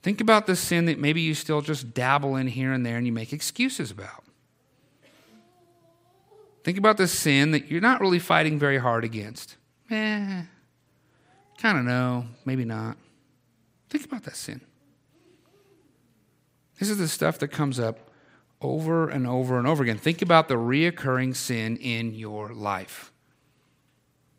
Think about the sin that maybe you still just dabble in here and there and you make excuses about. Think about the sin that you're not really fighting very hard against. Eh, kind of know, maybe not. Think about that sin. This is the stuff that comes up over and over and over again. Think about the reoccurring sin in your life.